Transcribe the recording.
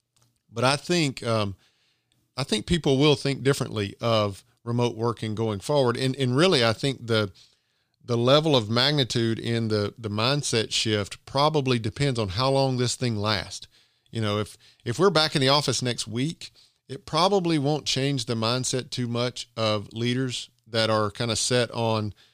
But I think um, I think people will think differently of remote working going forward. And, and really, I think the the level of magnitude in the, the mindset shift probably depends on how long this thing lasts you know if if we're back in the office next week it probably won't change the mindset too much of leaders that are kind of set on